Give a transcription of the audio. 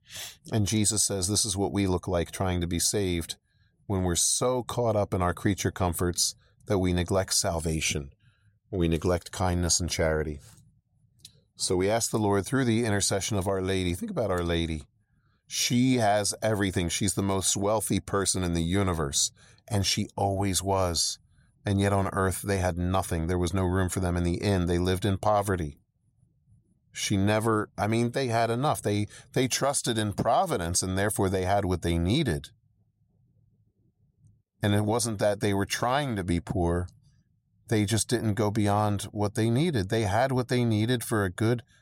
And Jesus says, This is what we look like trying to be saved. When we're so caught up in our creature comforts that we neglect salvation, we neglect kindness and charity. So we ask the Lord through the intercession of Our Lady. Think about Our Lady. She has everything. She's the most wealthy person in the universe, and she always was. And yet on earth, they had nothing. There was no room for them in the inn. They lived in poverty. She never, I mean, they had enough. They, they trusted in providence, and therefore they had what they needed. And it wasn't that they were trying to be poor. They just didn't go beyond what they needed. They had what they needed for a good,